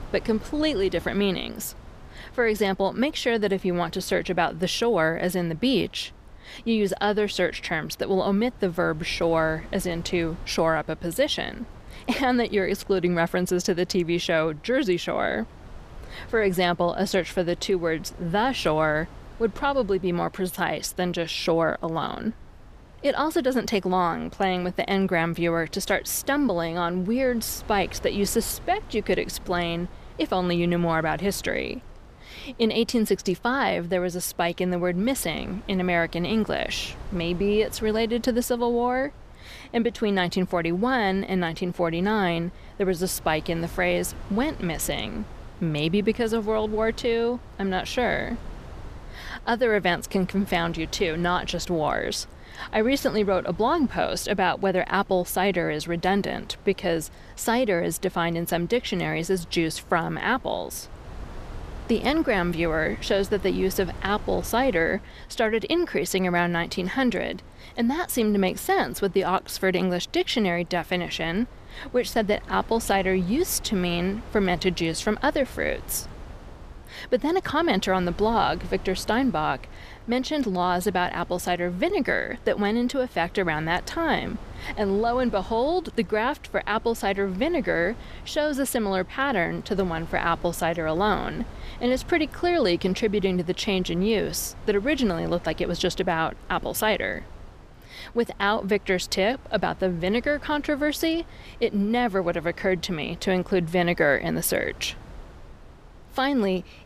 but completely different meanings. For example, make sure that if you want to search about the shore, as in the beach, you use other search terms that will omit the verb shore, as in to shore up a position, and that you're excluding references to the TV show Jersey Shore. For example, a search for the two words the shore would probably be more precise than just shore alone. It also doesn't take long playing with the Ngram viewer to start stumbling on weird spikes that you suspect you could explain if only you knew more about history. In 1865, there was a spike in the word missing in American English. Maybe it's related to the Civil War. And between 1941 and 1949, there was a spike in the phrase went missing. Maybe because of World War II? I'm not sure. Other events can confound you too, not just wars. I recently wrote a blog post about whether apple cider is redundant because cider is defined in some dictionaries as juice from apples. The Ngram viewer shows that the use of apple cider started increasing around 1900, and that seemed to make sense with the Oxford English Dictionary definition, which said that apple cider used to mean fermented juice from other fruits. But then a commenter on the blog, Victor Steinbach, mentioned laws about apple cider vinegar that went into effect around that time, and lo and behold, the graft for apple cider vinegar shows a similar pattern to the one for apple cider alone, and is pretty clearly contributing to the change in use that originally looked like it was just about apple cider. Without Victor's tip about the vinegar controversy, it never would have occurred to me to include vinegar in the search. Finally,